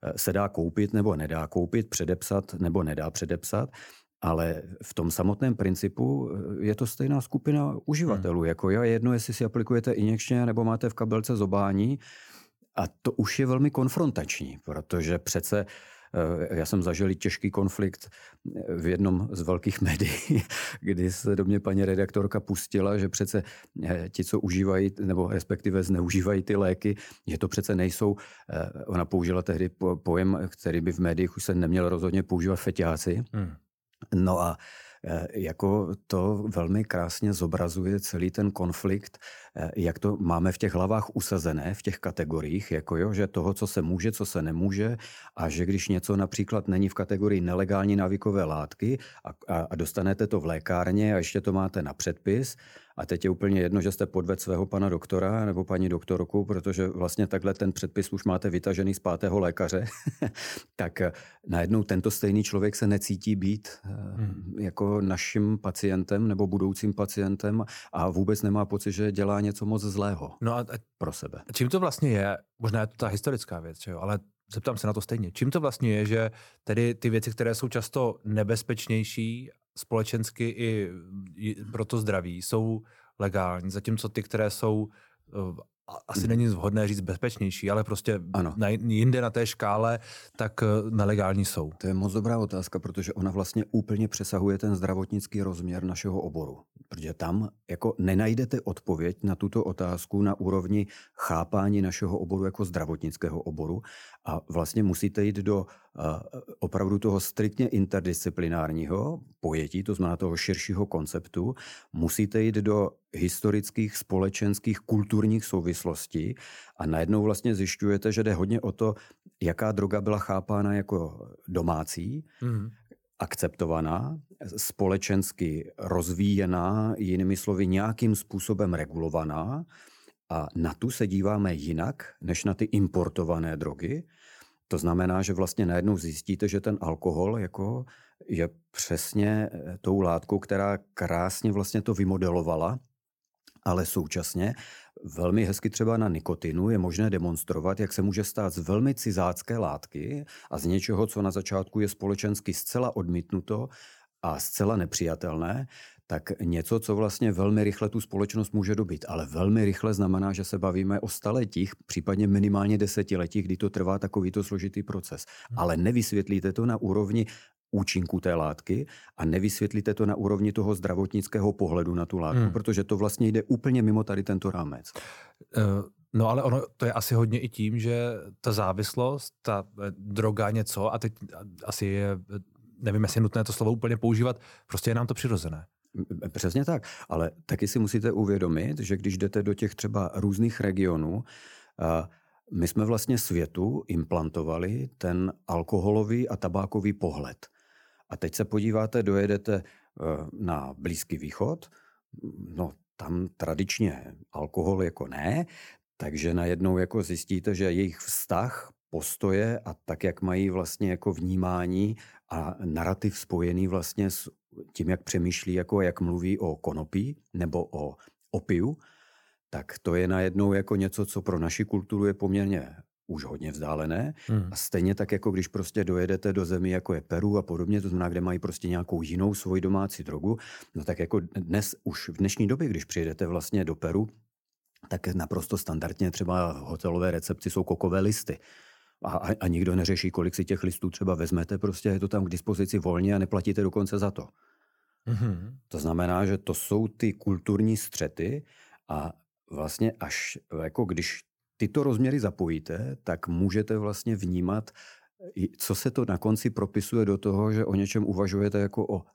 se dá koupit nebo nedá koupit, předepsat nebo nedá předepsat. Ale v tom samotném principu je to stejná skupina uživatelů. Hmm. Jako já jedno, jestli si aplikujete injekčně nebo máte v kabelce zobání. A to už je velmi konfrontační, protože přece. Já jsem zažil těžký konflikt v jednom z velkých médií, kdy se do mě paní redaktorka pustila, že přece ti, co užívají, nebo respektive zneužívají ty léky, že to přece nejsou. Ona použila tehdy pojem, který by v médiích, už se neměl rozhodně používat feťáci. No a jako to velmi krásně zobrazuje celý ten konflikt, jak to máme v těch hlavách usazené, v těch kategoriích, jako jo, že toho, co se může, co se nemůže, a že když něco například není v kategorii nelegální návykové látky a, a dostanete to v lékárně a ještě to máte na předpis, a teď je úplně jedno, že jste podved svého pana doktora nebo paní doktorku, protože vlastně takhle ten předpis už máte vytažený z pátého lékaře, tak najednou tento stejný člověk se necítí být hmm. jako naším pacientem nebo budoucím pacientem a vůbec nemá pocit, že dělá něco moc zlého No a t- pro sebe. Čím to vlastně je, možná je to ta historická věc, že jo, ale zeptám se na to stejně, čím to vlastně je, že tedy ty věci, které jsou často nebezpečnější, Společensky i pro to zdraví jsou legální, zatímco ty, které jsou. Asi není vhodné říct bezpečnější, ale prostě ano. Na jinde na té škále tak nelegální jsou. To je moc dobrá otázka, protože ona vlastně úplně přesahuje ten zdravotnický rozměr našeho oboru. Protože tam jako nenajdete odpověď na tuto otázku na úrovni chápání našeho oboru jako zdravotnického oboru. A vlastně musíte jít do opravdu toho striktně interdisciplinárního pojetí, to znamená toho širšího konceptu, musíte jít do historických, společenských, kulturních souvislostí a najednou vlastně zjišťujete, že jde hodně o to, jaká droga byla chápána jako domácí, mm. akceptovaná, společensky rozvíjená, jinými slovy, nějakým způsobem regulovaná a na tu se díváme jinak než na ty importované drogy. To znamená, že vlastně najednou zjistíte, že ten alkohol jako je přesně tou látkou, která krásně vlastně to vymodelovala ale současně velmi hezky třeba na nikotinu je možné demonstrovat, jak se může stát z velmi cizácké látky a z něčeho, co na začátku je společensky zcela odmítnuto a zcela nepřijatelné, tak něco, co vlastně velmi rychle tu společnost může dobit, ale velmi rychle znamená, že se bavíme o staletích, případně minimálně desetiletích, kdy to trvá takovýto složitý proces. Ale nevysvětlíte to na úrovni Účinku té látky a nevysvětlíte to na úrovni toho zdravotnického pohledu na tu látku, hmm. protože to vlastně jde úplně mimo tady tento rámec. No ale ono to je asi hodně i tím, že ta závislost, ta droga něco, a teď asi je, nevím, jestli je nutné to slovo úplně používat, prostě je nám to přirozené. Přesně tak, ale taky si musíte uvědomit, že když jdete do těch třeba různých regionů, a my jsme vlastně světu implantovali ten alkoholový a tabákový pohled. A teď se podíváte, dojedete na Blízký východ, no tam tradičně alkohol jako ne, takže najednou jako zjistíte, že jejich vztah, postoje a tak, jak mají vlastně jako vnímání a narativ spojený vlastně s tím, jak přemýšlí, jako jak mluví o konopí nebo o opiu, tak to je najednou jako něco, co pro naši kulturu je poměrně už hodně vzdálené. Hmm. A stejně tak, jako když prostě dojedete do zemi, jako je Peru a podobně, to znamená, kde mají prostě nějakou jinou svoji domácí drogu, no tak jako dnes, už v dnešní době, když přijedete vlastně do Peru, tak naprosto standardně třeba hotelové recepci jsou kokové listy. A, a, a nikdo neřeší, kolik si těch listů třeba vezmete prostě, je to tam k dispozici volně a neplatíte dokonce za to. Hmm. To znamená, že to jsou ty kulturní střety a vlastně až, jako když Tyto rozměry zapojíte, tak můžete vlastně vnímat, co se to na konci propisuje do toho, že o něčem uvažujete jako o